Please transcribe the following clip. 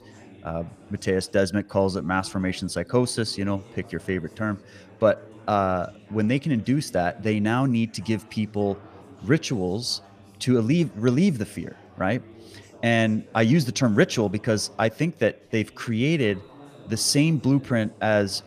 Uh, Matthias Desmond calls it mass formation psychosis, you know, pick your favorite term. But uh, when they can induce that, they now need to give people rituals to alle- relieve the fear, right? And I use the term ritual because I think that they've created the same blueprint as